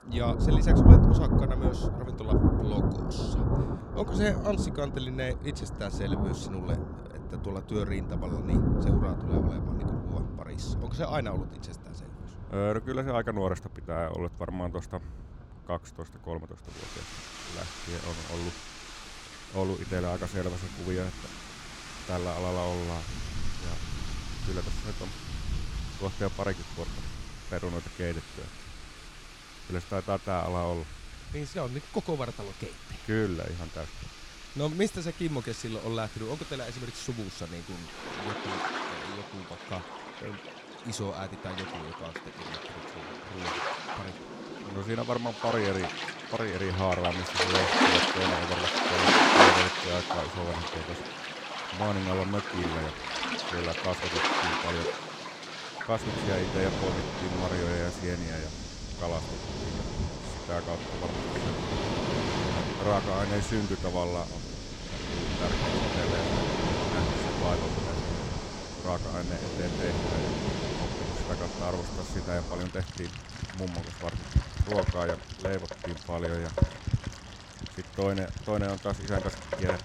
ja sen lisäksi olet osakkaana myös ravintola Blokossa. Onko se Anssi itsestäänselvyys sinulle, että tuolla työrintamalla niin se ura tulee olemaan niin ruoan parissa? Onko se aina ollut itsestäänselvyys? kyllä se aika nuoresta pitää olla. Että varmaan tuosta 12-13-vuotiaasta lähtien on ollut, ollut itsellä aika selvä se kuvio, että tällä alalla ollaan. Ja kyllä tässä nyt on kohta jo parikymmentä vuotta perunoita keitetty. Että kyllä se taitaa tämä ala olla. Niin se on niin koko vartalo keittäjä. Kyllä, ihan täysin. No mistä se Kimmo silloin on lähtenyt? Onko teillä esimerkiksi suvussa niin kuin joku, joku, vaikka joku iso äiti tai joku, joka on sitten innoittanut sinun ruoan pari? No siinä on varmaan pari eri, pari eri haaraa, mistä se johtuu. Et toinen on varmasti tuolla paljon vetettiin aikaa isovanhempien kanssa maaningalla mökillä ja siellä kasvatettiin paljon kasviksia itse ja poimittiin marjoja ja sieniä ja kalastettiin. Ja sitä kautta varmasti sen ää, raaka-aineen synty tavalla on, on, tullut tärkeäksi itselleen. ja se nähnyt sen vaivan, mitä siihen niin raaka-aineen eteen tehdään ja oppinut sitä kautta arvostaa sitä ja paljon tehtiin mummon kanssa varsinkin ruokaa ja leivottiin paljon sitten toinen, toinen, on taas isän kanssa